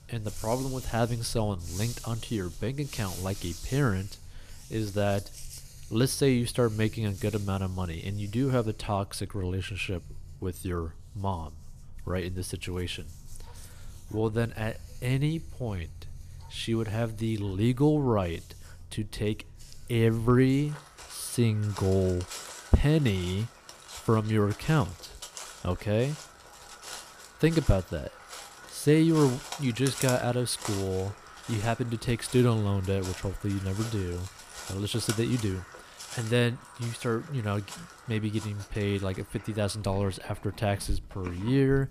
And the problem with having someone linked onto your bank account like a parent is that let's say you start making a good amount of money and you do have a toxic relationship with your mom, right, in this situation. Well then at any point she would have the legal right to take every single penny from your account. Okay, think about that. Say you were, you just got out of school, you happen to take student loan debt, which hopefully you never do, but let's just say that you do, and then you start, you know, maybe getting paid like a fifty thousand dollars after taxes per year.